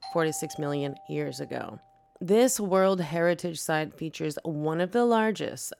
46 million years ago. This World Heritage Site features one of the largest